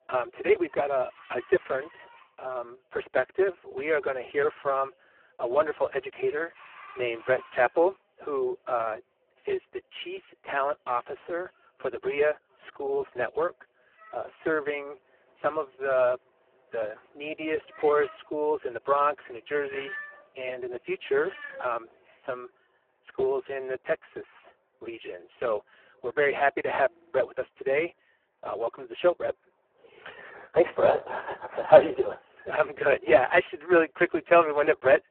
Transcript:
Um, today, we've got a, a different um, perspective. We are going to hear from a wonderful educator named Brett Chappell, who uh, is the Chief Talent Officer for the Bria Schools Network, uh, serving some of the, the neediest, poorest schools in the Bronx and New Jersey and in the future um, some schools in the texas region so we're very happy to have brett with us today uh, welcome to the show brett thanks brett how are you doing i'm good yeah i should really quickly tell everyone that brett